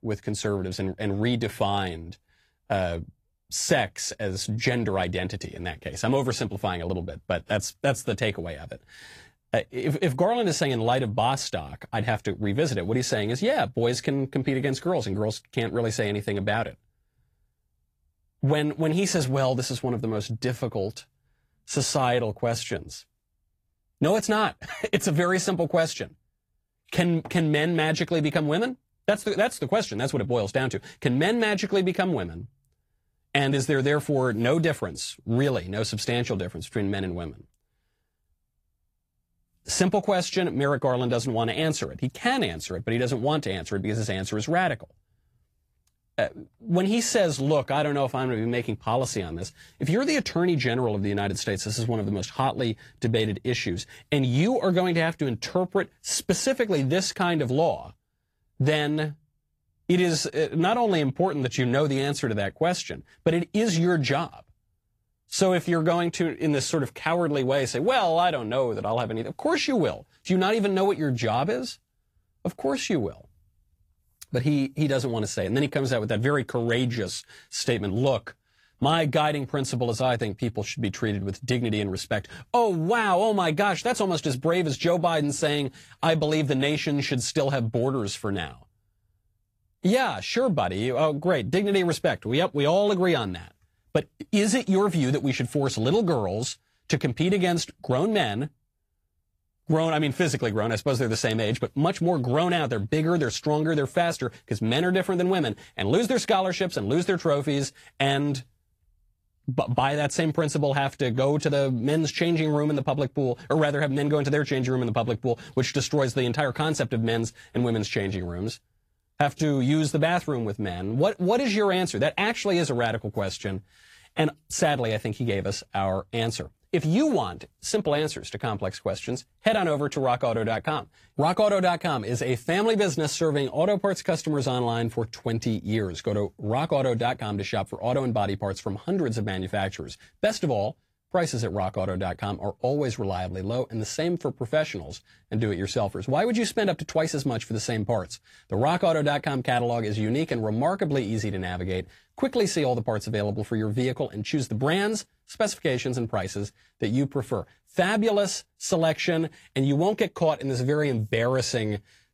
with conservatives and, and redefined uh, sex as gender identity in that case. I'm oversimplifying a little bit, but that's that's the takeaway of it. Uh, if, if Garland is saying, in light of Bostock, I'd have to revisit it, what he's saying is, yeah, boys can compete against girls, and girls can't really say anything about it. When, when he says, well, this is one of the most difficult societal questions, no, it's not. it's a very simple question Can, can men magically become women? That's the, that's the question. That's what it boils down to. Can men magically become women? And is there, therefore, no difference, really, no substantial difference between men and women? Simple question, Merrick Garland doesn't want to answer it. He can answer it, but he doesn't want to answer it because his answer is radical. Uh, when he says, Look, I don't know if I'm going to be making policy on this, if you're the Attorney General of the United States, this is one of the most hotly debated issues, and you are going to have to interpret specifically this kind of law, then it is not only important that you know the answer to that question, but it is your job. So if you're going to in this sort of cowardly way say, "Well, I don't know that I'll have any." Of course you will. Do you not even know what your job is? Of course you will. But he he doesn't want to say. And then he comes out with that very courageous statement, "Look, my guiding principle is I think people should be treated with dignity and respect." Oh, wow. Oh my gosh. That's almost as brave as Joe Biden saying, "I believe the nation should still have borders for now." Yeah, sure, buddy. Oh, great. Dignity, and respect. We, yep, we all agree on that. But is it your view that we should force little girls to compete against grown men? Grown, I mean physically grown. I suppose they're the same age, but much more grown out. They're bigger, they're stronger, they're faster. Because men are different than women, and lose their scholarships and lose their trophies, and b- by that same principle have to go to the men's changing room in the public pool, or rather have men go into their changing room in the public pool, which destroys the entire concept of men's and women's changing rooms. Have to use the bathroom with men. What? What is your answer? That actually is a radical question. And sadly, I think he gave us our answer. If you want simple answers to complex questions, head on over to rockauto.com. Rockauto.com is a family business serving auto parts customers online for 20 years. Go to rockauto.com to shop for auto and body parts from hundreds of manufacturers. Best of all, Prices at RockAuto.com are always reliably low and the same for professionals and do-it-yourselfers. Why would you spend up to twice as much for the same parts? The RockAuto.com catalog is unique and remarkably easy to navigate. Quickly see all the parts available for your vehicle and choose the brands, specifications, and prices that you prefer. Fabulous selection and you won't get caught in this very embarrassing